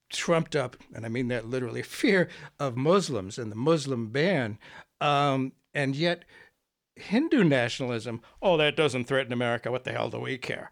trumped up and I mean that literally fear of Muslims and the Muslim ban um, and yet, hindu nationalism, oh, that doesn't threaten america. what the hell do we care?